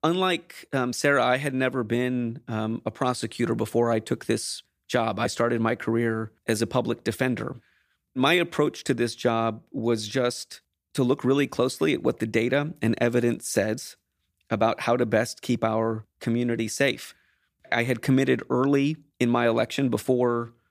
uh, unlike um, Sarah, I had never been um, a prosecutor before I took this job. I started my career as a public defender. My approach to this job was just. To look really closely at what the data and evidence says about how to best keep our community safe. I had committed early in my election, before